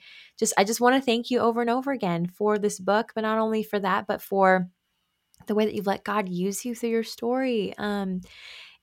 just I just want to thank you over and over again for this book, but not only for that, but for the way that you've let God use you through your story. Um